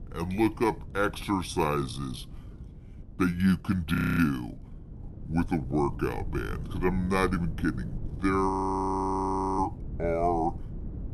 and look up exercises that you can do with a workout band. Because I'm not even kidding. There are